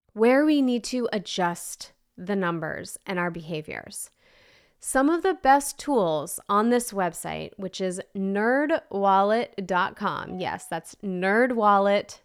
where we need to adjust the numbers and our behaviors. Some of the best tools on this website, which is nerdwallet.com. Yes, that's